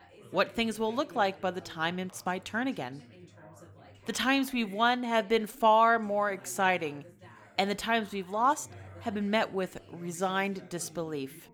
what things will look like by the time it's my turn again. The times we've won have been far more exciting, and the times we've lost have been met with resigned disbelief.